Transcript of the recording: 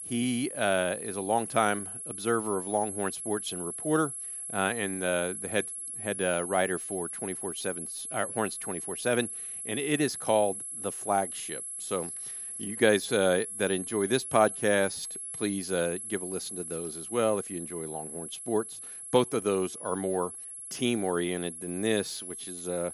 He uh, is a longtime observer of Longhorn sports and reporter, uh, and uh, the head, head uh, writer for twenty four seven. Horns twenty four seven, and it is called the flagship. So. You guys uh, that enjoy this podcast, please uh, give a listen to those as well. If you enjoy Longhorn sports, both of those are more team-oriented than this, which is